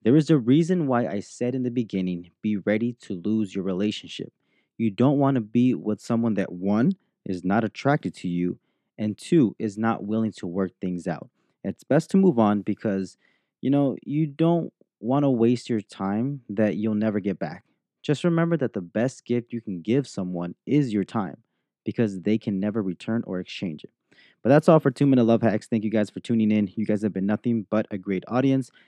There is a reason why I said in the beginning be ready to lose your relationship. You don't want to be with someone that, one, is not attracted to you, and two, is not willing to work things out. It's best to move on because, you know, you don't want to waste your time that you'll never get back. Just remember that the best gift you can give someone is your time because they can never return or exchange it. But that's all for Two Minute Love Hacks. Thank you guys for tuning in. You guys have been nothing but a great audience.